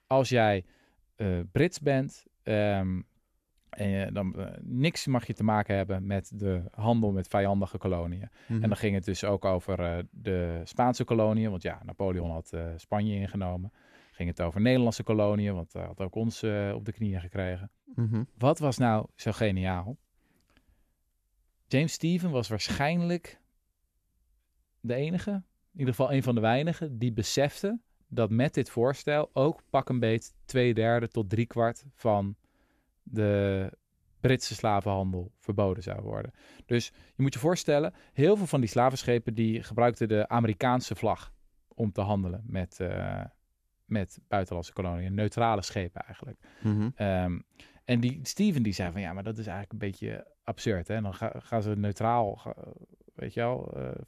Als jij uh, Brits bent. Um, en je, dan uh, niks mag je te maken hebben met de handel met vijandige koloniën. Mm-hmm. En dan ging het dus ook over uh, de Spaanse koloniën. Want ja, Napoleon had uh, Spanje ingenomen. Ging het over Nederlandse koloniën, want dat uh, had ook ons uh, op de knieën gekregen. Mm-hmm. Wat was nou zo geniaal? James Stephen was waarschijnlijk de enige. In ieder geval een van de weinigen die besefte... dat met dit voorstel ook pak een beet twee derde tot drie kwart van... De Britse slavenhandel verboden zou worden. Dus je moet je voorstellen, heel veel van die slavenschepen die gebruikten de Amerikaanse vlag om te handelen met, uh, met buitenlandse koloniën. Neutrale schepen eigenlijk. Mm-hmm. Um, en die Steven die zei van ja, maar dat is eigenlijk een beetje absurd. Hè? Dan ga, gaan ze neutraal, uh, weet je wel, uh,